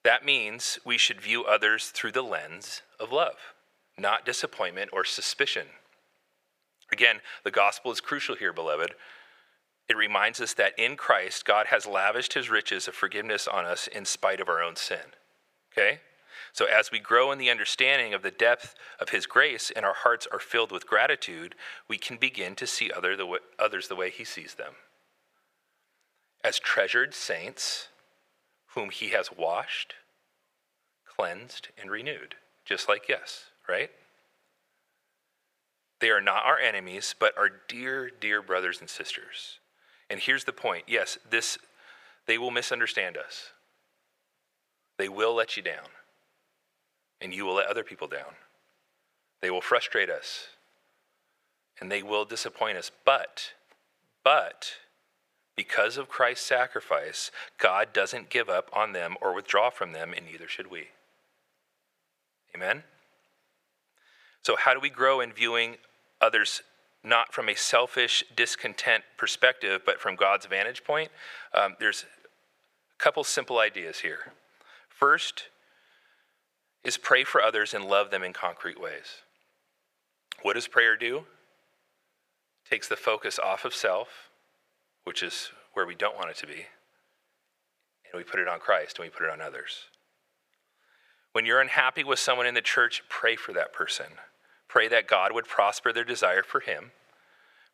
That means we should view others through the lens of love, not disappointment or suspicion. Again, the gospel is crucial here, beloved. It reminds us that in Christ, God has lavished his riches of forgiveness on us in spite of our own sin. Okay? So, as we grow in the understanding of the depth of his grace and our hearts are filled with gratitude, we can begin to see other the way, others the way he sees them. As treasured saints, whom he has washed, cleansed, and renewed. Just like yes, right? They are not our enemies, but our dear, dear brothers and sisters. And here's the point yes, this, they will misunderstand us, they will let you down. And you will let other people down. They will frustrate us and they will disappoint us. But, but, because of Christ's sacrifice, God doesn't give up on them or withdraw from them, and neither should we. Amen? So, how do we grow in viewing others not from a selfish discontent perspective, but from God's vantage point? Um, there's a couple simple ideas here. First, is pray for others and love them in concrete ways. What does prayer do? It takes the focus off of self, which is where we don't want it to be. And we put it on Christ and we put it on others. When you're unhappy with someone in the church, pray for that person. Pray that God would prosper their desire for him.